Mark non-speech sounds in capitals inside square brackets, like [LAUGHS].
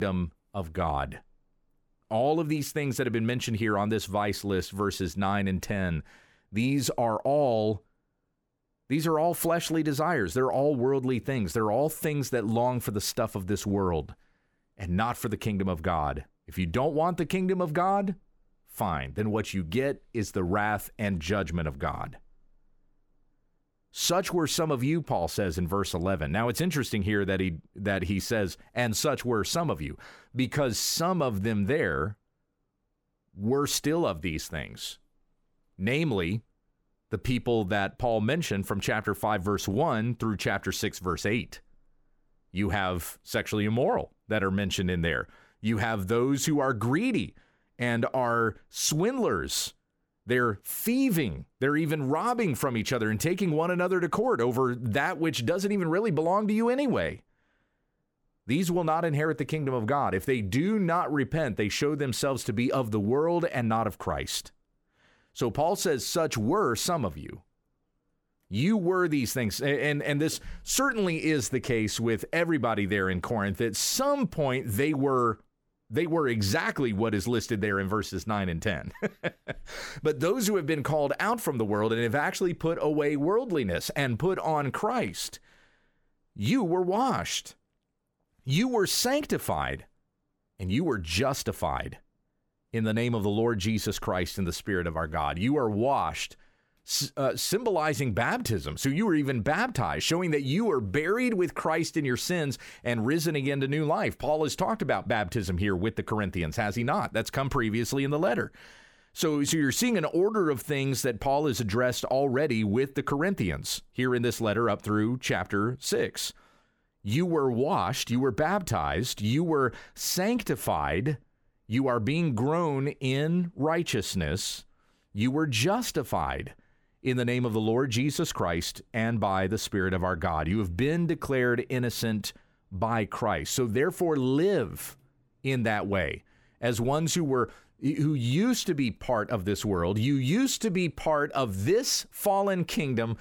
of God. All of these things that have been mentioned here on this vice list, verses 9 and 10, these are all, these are all fleshly desires. they're all worldly things. They're all things that long for the stuff of this world and not for the kingdom of God. If you don't want the kingdom of God, fine, then what you get is the wrath and judgment of God. Such were some of you," Paul says in verse 11. Now it's interesting here that he, that he says, "And such were some of you, because some of them there were still of these things. Namely, the people that Paul mentioned from chapter 5, verse 1 through chapter 6, verse 8. You have sexually immoral that are mentioned in there. You have those who are greedy and are swindlers. They're thieving, they're even robbing from each other and taking one another to court over that which doesn't even really belong to you anyway. These will not inherit the kingdom of God. If they do not repent, they show themselves to be of the world and not of Christ so paul says such were some of you you were these things and, and this certainly is the case with everybody there in corinth at some point they were they were exactly what is listed there in verses 9 and 10 [LAUGHS] but those who have been called out from the world and have actually put away worldliness and put on christ you were washed you were sanctified and you were justified in the name of the Lord Jesus Christ, in the Spirit of our God. You are washed, uh, symbolizing baptism. So you were even baptized, showing that you are buried with Christ in your sins and risen again to new life. Paul has talked about baptism here with the Corinthians, has he not? That's come previously in the letter. So, so you're seeing an order of things that Paul has addressed already with the Corinthians here in this letter up through chapter 6. You were washed, you were baptized, you were sanctified. You are being grown in righteousness. You were justified in the name of the Lord Jesus Christ and by the Spirit of our God. You have been declared innocent by Christ. So therefore, live in that way as ones who were. Who used to be part of this world? You used to be part of this fallen kingdom,